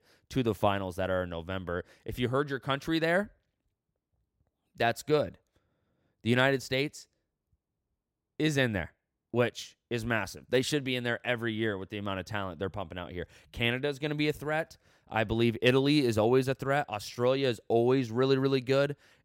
to the finals that are in November. If you heard your country there, that's good. The United States. Is in there, which is massive. They should be in there every year with the amount of talent they're pumping out here. Canada is going to be a threat. I believe Italy is always a threat. Australia is always really, really good.